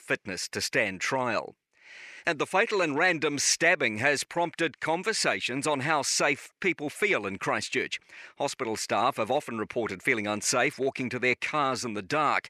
fitness to stand trial. And the fatal and random stabbing has prompted conversations on how safe people feel in Christchurch. Hospital staff have often reported feeling unsafe walking to their cars in the dark.